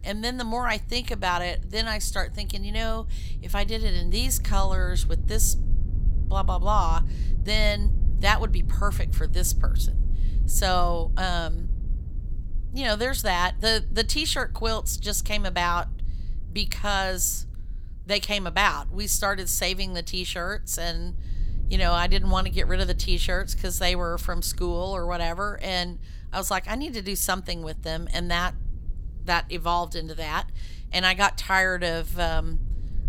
And then the more I think about it, then I start thinking, you know, if I did it in these colors with this blah blah blah then that would be perfect for this person. So, um you know, there's that. The the t-shirt quilts just came about because they came about. We started saving the t-shirts and you know, I didn't want to get rid of the t-shirts cuz they were from school or whatever and I was like I need to do something with them and that that evolved into that and I got tired of um